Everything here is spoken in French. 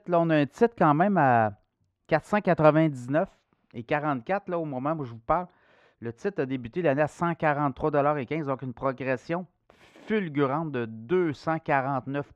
quand même à 499. Et 44, là au moment où je vous parle, le titre a débuté l'année à 143,15$, donc une progression fulgurante de